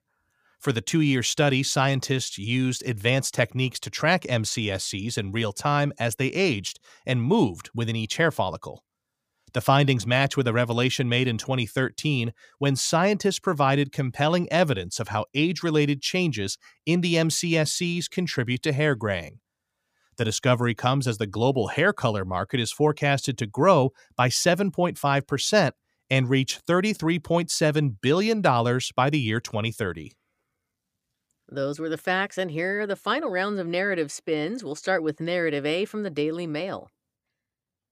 For the two year study, scientists used advanced techniques to track MCSCs in real time as they aged and moved within each hair follicle. The findings match with a revelation made in 2013 when scientists provided compelling evidence of how age related changes in the MCSCs contribute to hair graying. The discovery comes as the global hair color market is forecasted to grow by 7.5% and reach $33.7 billion by the year 2030. Those were the facts, and here are the final rounds of narrative spins. We'll start with narrative A from the Daily Mail